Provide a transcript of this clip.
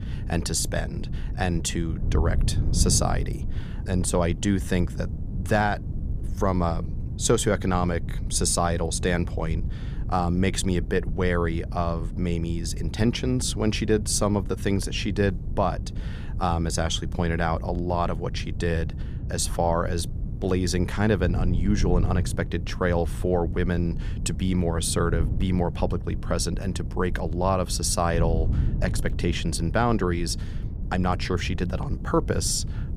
and to spend and to direct society and so i do think that that from a Socioeconomic, societal standpoint um, makes me a bit wary of Mamie's intentions when she did some of the things that she did. But um, as Ashley pointed out, a lot of what she did, as far as blazing kind of an unusual and unexpected trail for women to be more assertive, be more publicly present, and to break a lot of societal expectations and boundaries, I'm not sure if she did that on purpose,